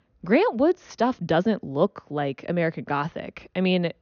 Grant Wood's stuff doesn't look like American Gothic. I mean,